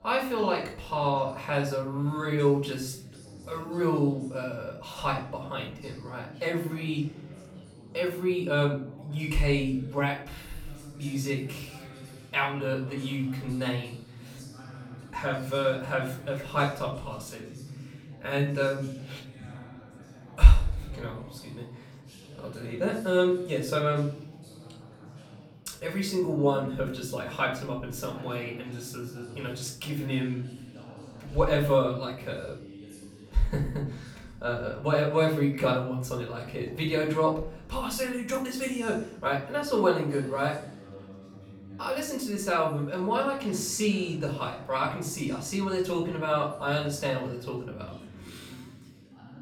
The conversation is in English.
I feel like Par has a real, just a real uh, hype behind him, right? Every every um uk rap music outlet that you can name have uh, have have hyped up Parcelli, and um oh, fucking hell, excuse me I'll delete that um yeah so um every single one have just like hyped him up in some way and just you know just given him whatever like a uh, uh whatever, whatever he kinda wants on it like it video drop parcel drop this video right and that's all well and good right i listen to this album and while i can see the hype right i can see i see what they're talking about i understand what they're talking about